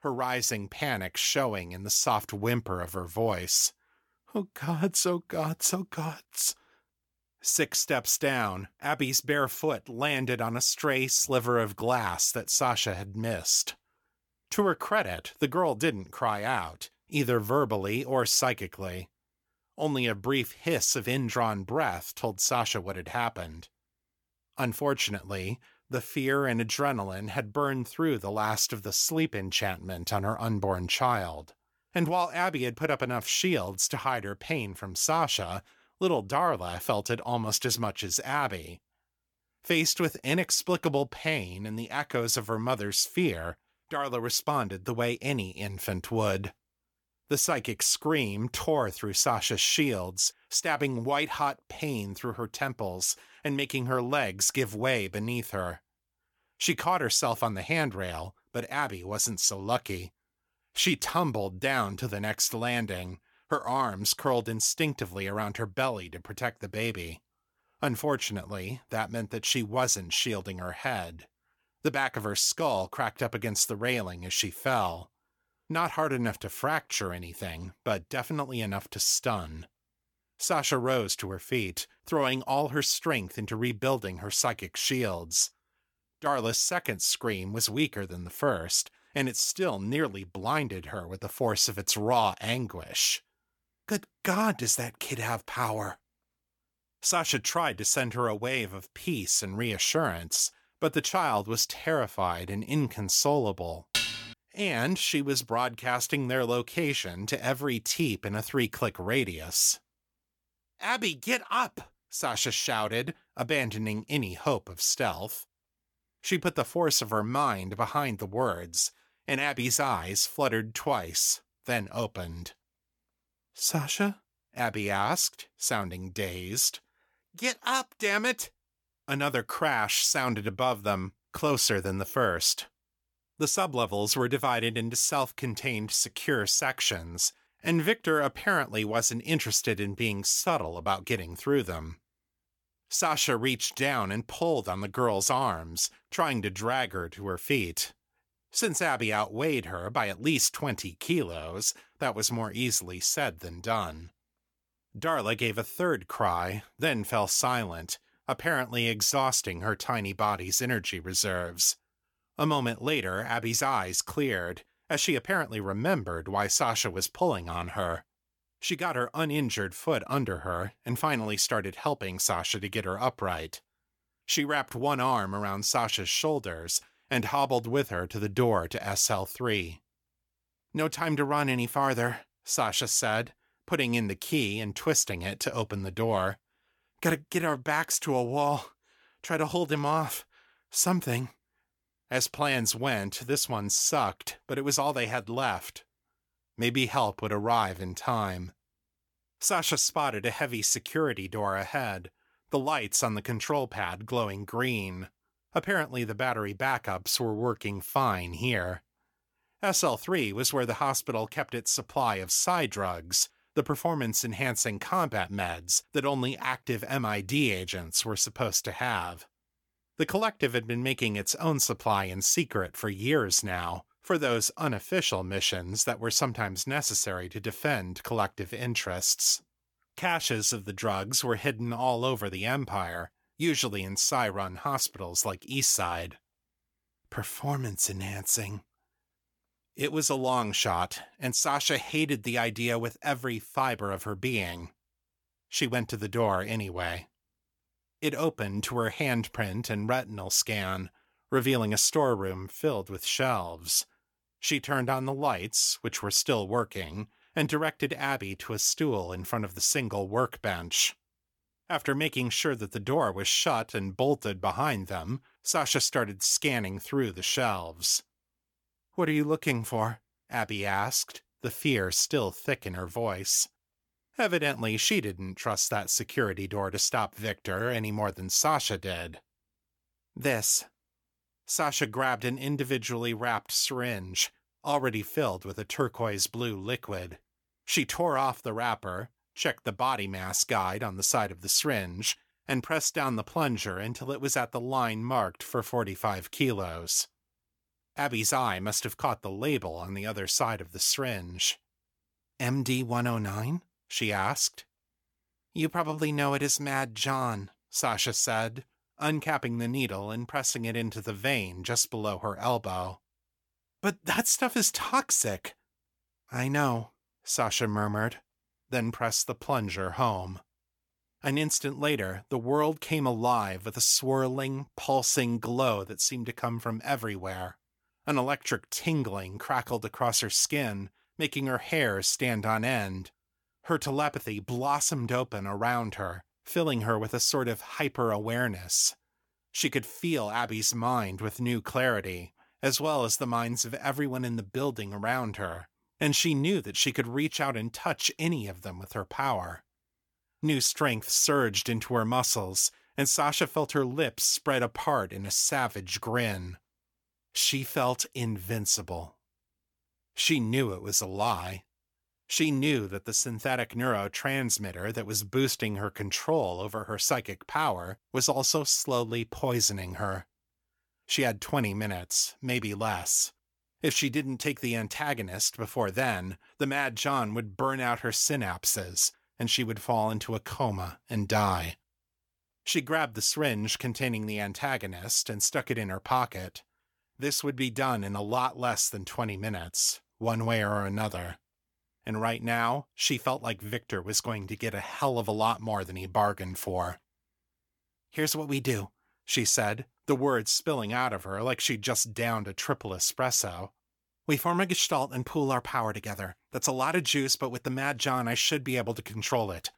her rising panic showing in the soft whimper of her voice. "oh, gods! oh, gods! oh, gods!" six steps down, abby's bare foot landed on a stray sliver of glass that sasha had missed. to her credit, the girl didn't cry out, either verbally or psychically. only a brief hiss of indrawn breath told sasha what had happened. Unfortunately, the fear and adrenaline had burned through the last of the sleep enchantment on her unborn child. And while Abby had put up enough shields to hide her pain from Sasha, little Darla felt it almost as much as Abby. Faced with inexplicable pain and the echoes of her mother's fear, Darla responded the way any infant would. The psychic scream tore through Sasha's shields, stabbing white hot pain through her temples and making her legs give way beneath her. She caught herself on the handrail, but Abby wasn't so lucky. She tumbled down to the next landing, her arms curled instinctively around her belly to protect the baby. Unfortunately, that meant that she wasn't shielding her head. The back of her skull cracked up against the railing as she fell. Not hard enough to fracture anything, but definitely enough to stun. Sasha rose to her feet, throwing all her strength into rebuilding her psychic shields. Darla's second scream was weaker than the first, and it still nearly blinded her with the force of its raw anguish. Good God, does that kid have power? Sasha tried to send her a wave of peace and reassurance, but the child was terrified and inconsolable and she was broadcasting their location to every teep in a three click radius. abby get up sasha shouted abandoning any hope of stealth she put the force of her mind behind the words and abby's eyes fluttered twice then opened sasha abby asked sounding dazed get up damn it another crash sounded above them closer than the first. The sublevels were divided into self contained secure sections, and Victor apparently wasn't interested in being subtle about getting through them. Sasha reached down and pulled on the girl's arms, trying to drag her to her feet. Since Abby outweighed her by at least 20 kilos, that was more easily said than done. Darla gave a third cry, then fell silent, apparently exhausting her tiny body's energy reserves. A moment later, Abby's eyes cleared, as she apparently remembered why Sasha was pulling on her. She got her uninjured foot under her and finally started helping Sasha to get her upright. She wrapped one arm around Sasha's shoulders and hobbled with her to the door to SL3. No time to run any farther, Sasha said, putting in the key and twisting it to open the door. Gotta get our backs to a wall. Try to hold him off. Something. As plans went, this one sucked, but it was all they had left. Maybe help would arrive in time. Sasha spotted a heavy security door ahead, the lights on the control pad glowing green. Apparently the battery backups were working fine here. SL3 was where the hospital kept its supply of side drugs, the performance enhancing combat meds that only active MID agents were supposed to have the collective had been making its own supply in secret for years now for those unofficial missions that were sometimes necessary to defend collective interests caches of the drugs were hidden all over the empire usually in cyrun hospitals like eastside. performance enhancing it was a long shot and sasha hated the idea with every fiber of her being she went to the door anyway. It opened to her handprint and retinal scan, revealing a storeroom filled with shelves. She turned on the lights, which were still working, and directed Abby to a stool in front of the single workbench. After making sure that the door was shut and bolted behind them, Sasha started scanning through the shelves. What are you looking for? Abby asked, the fear still thick in her voice. Evidently, she didn't trust that security door to stop Victor any more than Sasha did. This Sasha grabbed an individually wrapped syringe, already filled with a turquoise blue liquid. She tore off the wrapper, checked the body mass guide on the side of the syringe, and pressed down the plunger until it was at the line marked for 45 kilos. Abby's eye must have caught the label on the other side of the syringe. MD 109? She asked. You probably know it is Mad John, Sasha said, uncapping the needle and pressing it into the vein just below her elbow. But that stuff is toxic. I know, Sasha murmured, then pressed the plunger home. An instant later, the world came alive with a swirling, pulsing glow that seemed to come from everywhere. An electric tingling crackled across her skin, making her hair stand on end. Her telepathy blossomed open around her, filling her with a sort of hyper awareness. She could feel Abby's mind with new clarity, as well as the minds of everyone in the building around her, and she knew that she could reach out and touch any of them with her power. New strength surged into her muscles, and Sasha felt her lips spread apart in a savage grin. She felt invincible. She knew it was a lie. She knew that the synthetic neurotransmitter that was boosting her control over her psychic power was also slowly poisoning her. She had 20 minutes, maybe less. If she didn't take the antagonist before then, the Mad John would burn out her synapses, and she would fall into a coma and die. She grabbed the syringe containing the antagonist and stuck it in her pocket. This would be done in a lot less than 20 minutes, one way or another. And right now, she felt like Victor was going to get a hell of a lot more than he bargained for. Here's what we do, she said, the words spilling out of her like she'd just downed a triple espresso. We form a gestalt and pool our power together. That's a lot of juice, but with the Mad John, I should be able to control it.